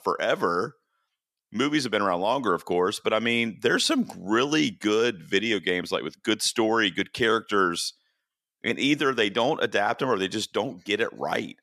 forever, movies have been around longer, of course, but I mean, there's some really good video games, like with good story, good characters and either they don't adapt them or they just don't get it right